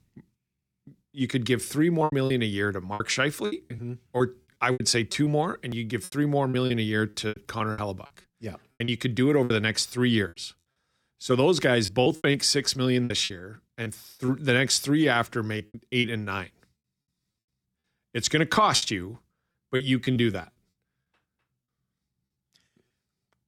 you could give three more million a year to Mark Shifley, mm-hmm. or I would say two more, and you give three more million a year to Connor Hellebuck. Yeah. And you could do it over the next three years. So those guys both make six million this year, and th- the next three after make eight and nine. It's going to cost you, but you can do that.